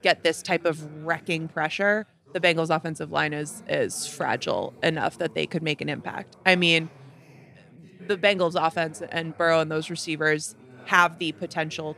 get this type of wrecking pressure, the Bengals offensive line is is fragile enough that they could make an impact. I mean, the Bengals offense and Burrow and those receivers have the potential